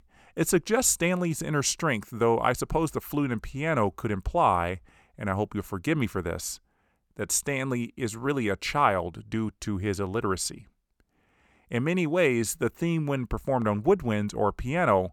it suggests Stanley's inner strength, though I suppose the flute and piano could imply, and I hope you'll forgive me for this, that Stanley is really a child due to his illiteracy. In many ways, the theme when performed on Woodwinds or Piano